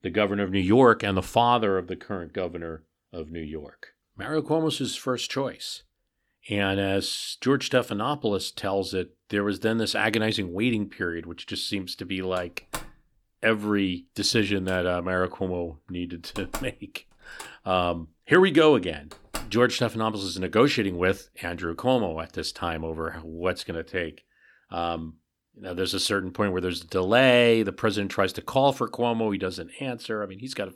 the governor of New York and the father of the current governor of New York. Mario Cuomo's his first choice. And as George Stephanopoulos tells it, there was then this agonizing waiting period, which just seems to be like, Every decision that uh, Mara Cuomo needed to make. Um, here we go again. George Stephanopoulos is negotiating with Andrew Cuomo at this time over what's going to take. You um, know, there's a certain point where there's a delay. The president tries to call for Cuomo. He doesn't answer. I mean, he's got to